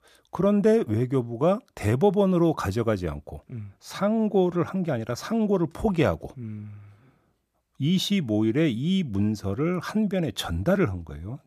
그런데 외교부가 대법원으로 가져가지 않고 음. 상고를 한게 아니라 상고를 포기하고 음. (25일에) 이 문서를 한변에 전달을 한 거예요